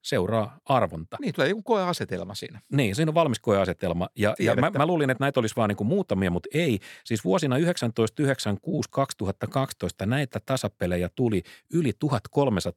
seuraa arvonta. Niin, tulee joku koeasetelma siinä. Niin, siinä on valmis koeasetelma. Ja, ja mä, mä luulin, että näitä olisi vaan niin kuin muutamia, mutta ei. Siis vuosina 1996 2012 näitä tasapelejä tuli yli